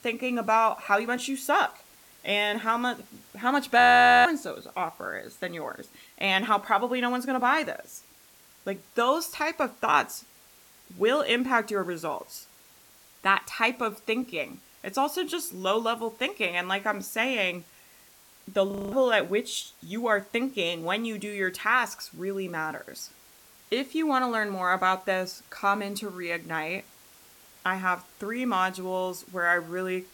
thinking about how much you suck and how much how much better and so's offer is than yours and how probably no one's going to buy this like those type of thoughts will impact your results that type of thinking it's also just low level thinking and like i'm saying the level at which you are thinking when you do your tasks really matters. If you want to learn more about this, come into Reignite. I have three modules where I really